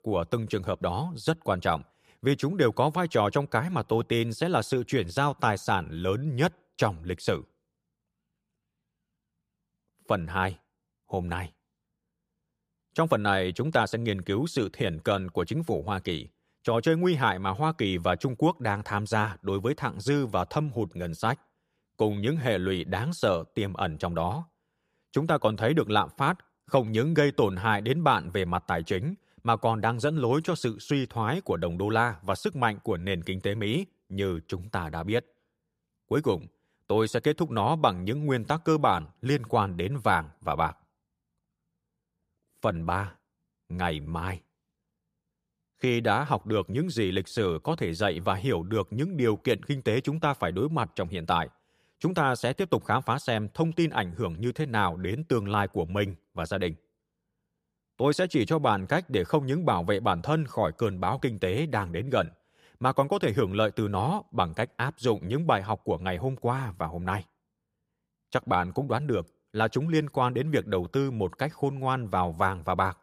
của từng trường hợp đó rất quan trọng vì chúng đều có vai trò trong cái mà tôi tin sẽ là sự chuyển giao tài sản lớn nhất trong lịch sử. Phần 2. Hôm nay Trong phần này, chúng ta sẽ nghiên cứu sự thiển cần của chính phủ Hoa Kỳ, trò chơi nguy hại mà Hoa Kỳ và Trung Quốc đang tham gia đối với thặng dư và thâm hụt ngân sách, cùng những hệ lụy đáng sợ tiềm ẩn trong đó. Chúng ta còn thấy được lạm phát không những gây tổn hại đến bạn về mặt tài chính, mà còn đang dẫn lối cho sự suy thoái của đồng đô la và sức mạnh của nền kinh tế Mỹ như chúng ta đã biết. Cuối cùng, tôi sẽ kết thúc nó bằng những nguyên tắc cơ bản liên quan đến vàng và bạc. Phần 3, ngày mai. Khi đã học được những gì lịch sử có thể dạy và hiểu được những điều kiện kinh tế chúng ta phải đối mặt trong hiện tại, chúng ta sẽ tiếp tục khám phá xem thông tin ảnh hưởng như thế nào đến tương lai của mình và gia đình. Tôi sẽ chỉ cho bạn cách để không những bảo vệ bản thân khỏi cơn bão kinh tế đang đến gần, mà còn có thể hưởng lợi từ nó bằng cách áp dụng những bài học của ngày hôm qua và hôm nay. Chắc bạn cũng đoán được là chúng liên quan đến việc đầu tư một cách khôn ngoan vào vàng và bạc.